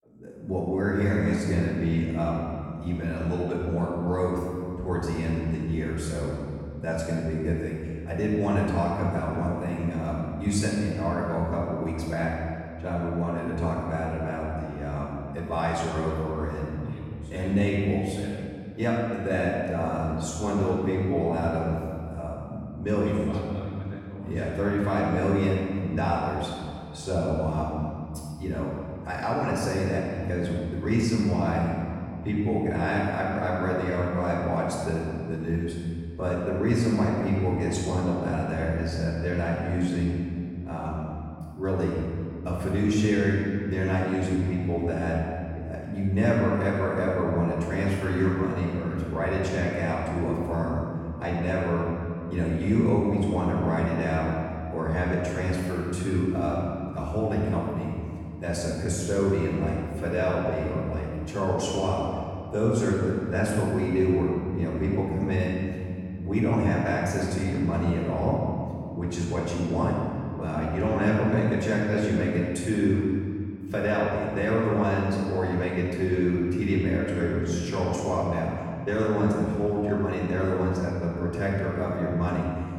what we're hearing is going to be uh, even a little bit more growth towards the end of the year. So that's going to be a good thing. I did want to talk about one thing. Um, you sent me an article a couple of weeks back. John, we wanted to talk about it about the um advisor over in Naples. In yeah, Naples. Well said. Yep. That uh swindled people out of uh, millions. Thirty five million, I think. Gors. Yeah, thirty-five million dollars. So um, you know, I, I want to say that because the reason why people i I've, I've read the article, I've watched the the news, but the reason why people get swindled out of there is that they're not using um really a fiduciary, they're not using people that uh, you never, ever, ever want to transfer your money or write a check out to a firm. I never, you know, you always want to write it out or have it transferred to a, a holding company that's a custodian like Fidelity or like Charles Schwab. Those are the, that's what we do where, you know, people come in. We don't have access to your money at all, which is what you want. Well, you don't ever make a check to you make it to Fidelity. They're the ones or you make it to TD Ameritrade which is Charles Schwab now. They're the ones that hold your money. They're the ones that the protector of your money.